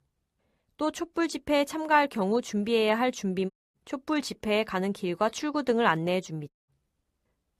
또 촛불 집회에 참가할 경우 준비해야 할 준비물, 촛불 집회에 가는 길과 출구 등을 안내해 줍니다.